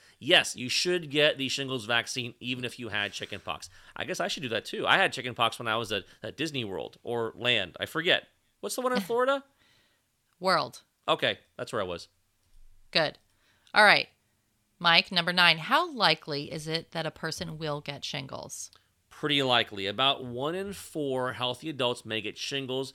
Yes, you should get the shingles vaccine even if you had chickenpox. I guess I should do that too. I had chicken pox when I was at, at Disney World or land. I forget. What's the one in Florida? World. Okay. That's where I was. Good. All right. Mike number 9 how likely is it that a person will get shingles Pretty likely about 1 in 4 healthy adults may get shingles